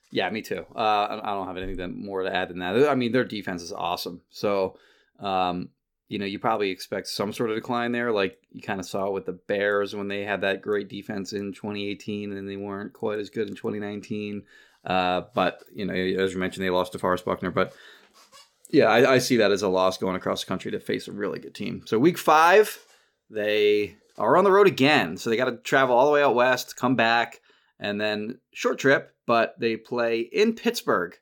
Yeah, me too. Uh I don't have anything more to add than that. I mean, their defense is awesome. So um you know, you probably expect some sort of decline there, like you kind of saw it with the Bears when they had that great defense in 2018, and they weren't quite as good in 2019. Uh, but you know, as you mentioned, they lost to Forest Buckner. But yeah, I, I see that as a loss going across the country to face a really good team. So week five, they are on the road again. So they got to travel all the way out west, come back, and then short trip. But they play in Pittsburgh